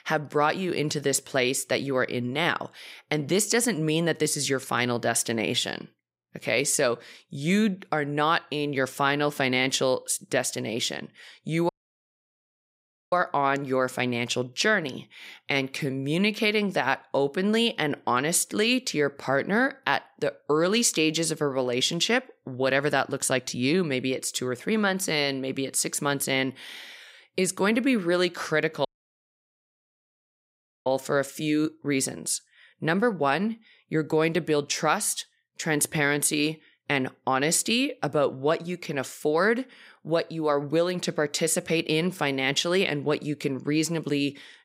have brought you into this place that you are in now. And this doesn't mean that this is your final destination. Okay, so you are not in your final financial destination. You are on your financial journey. And communicating that openly and honestly to your partner at the early stages of a relationship, whatever that looks like to you, maybe it's two or three months in, maybe it's six months in, is going to be really critical for a few reasons. Number one, you're going to build trust, transparency, and honesty about what you can afford, what you are willing to participate in financially, and what you can reasonably